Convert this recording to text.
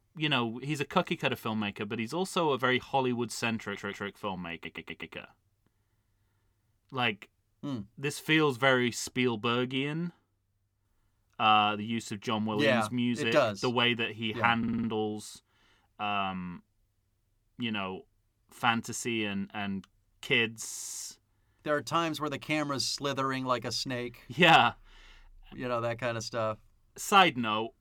you know, he's a cookie cutter filmmaker, but he's also a very Hollywood centric filmmaker. Like mm. this feels very Spielbergian. Uh, the use of John Williams' yeah, music, it does. the way that he yeah. handles, um, you know, fantasy and and kids. There are times where the camera's slithering like a snake. Yeah, you know that kind of stuff. Side note.